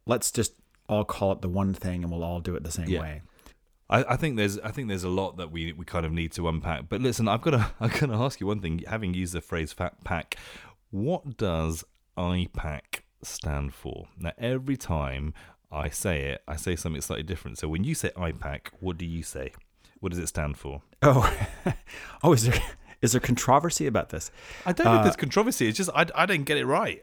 let's just all call it the one thing and we'll all do it the same yeah. way. I, I think there's I think there's a lot that we we kind of need to unpack. But listen, I've got to, I've got to ask you one thing. Having used the phrase fat pack, what does IPAC stand for? Now, every time. I say it, I say something slightly different. So when you say IPAC, what do you say? What does it stand for? Oh, oh, is there is there controversy about this? I don't think uh, there's controversy. It's just I, I don't get it right.